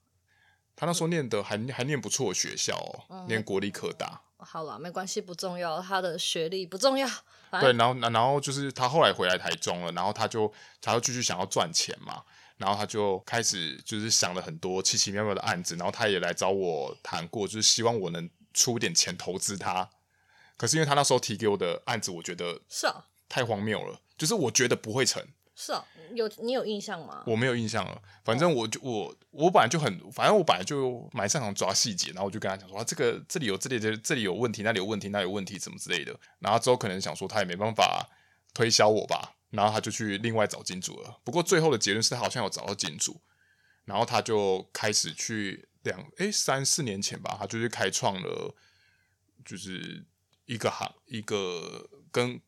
，他那时候念的还还念不错，学校哦、喔嗯，念国立科大。好了，没关系，不重要，他的学历不重要。对，然后，然后就是他后来回来台中了，然后他就，他就继续想要赚钱嘛，然后他就开始就是想了很多奇奇妙妙的案子，然后他也来找我谈过，就是希望我能出点钱投资他。可是因为他那时候提给我的案子，我觉得是啊，太荒谬了、喔，就是我觉得不会成。是啊、哦，有你有印象吗？我没有印象了，反正我就、oh. 我我本来就很，反正我本来就蛮擅长抓细节，然后我就跟他讲说，啊，这个这里有这里这这里有问题，那里有问题，那里有问题，怎么之类的。然后之后可能想说他也没办法推销我吧，然后他就去另外找金主了。不过最后的结论是他好像有找到金主，然后他就开始去两哎、欸、三四年前吧，他就是开创了就是一个行一个跟